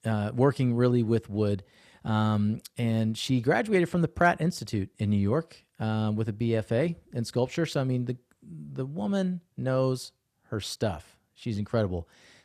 uh, working really with wood. Um, and she graduated from the Pratt Institute in New York uh, with a BFA in sculpture. So, I mean, the, the woman knows her stuff, she's incredible.